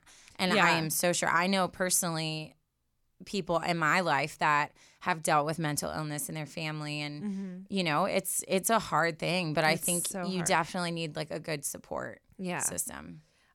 and yeah. I am so sure I know personally people in my life that have dealt with mental illness in their family and mm-hmm. you know it's it's a hard thing, but it's I think so you definitely need like a good support yeah system